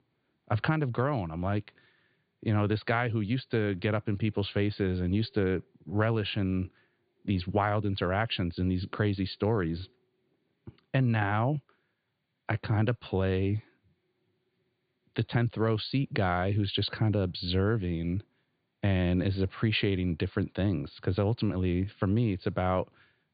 I've kind of grown I'm like you know this guy who used to get up in people's faces and used to relish in these wild interactions and these crazy stories. And now I kind of play the 10th row seat guy who's just kind of observing and is appreciating different things. Cause ultimately, for me, it's about,